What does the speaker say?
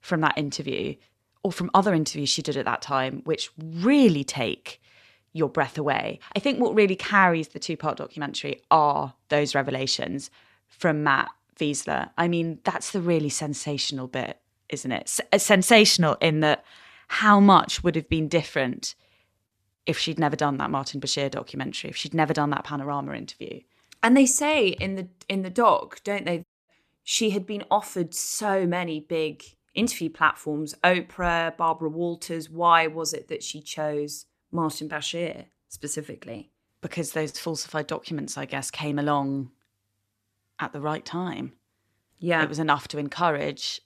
from that interview or from other interviews she did at that time which really take your breath away. I think what really carries the two-part documentary are those revelations from Matt Wiesler. I mean, that's the really sensational bit, isn't it? S- sensational in that how much would have been different if she'd never done that Martin Bashir documentary, if she'd never done that panorama interview. And they say in the in the doc, don't they, that she had been offered so many big interview platforms, Oprah, Barbara Walters, why was it that she chose? Martin Bashir specifically. Because those falsified documents, I guess, came along at the right time. Yeah. It was enough to encourage